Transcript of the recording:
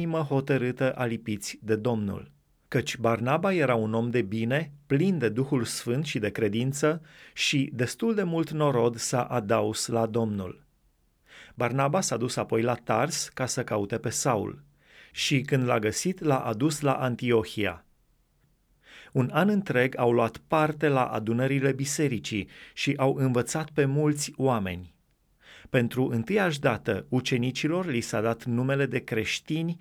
hotărâtă alipiți de Domnul căci Barnaba era un om de bine, plin de Duhul Sfânt și de credință și destul de mult norod s-a adaus la Domnul. Barnaba s-a dus apoi la Tars ca să caute pe Saul și când l-a găsit l-a adus la Antiohia. Un an întreg au luat parte la adunările bisericii și au învățat pe mulți oameni. Pentru întâiași dată, ucenicilor li s-a dat numele de creștini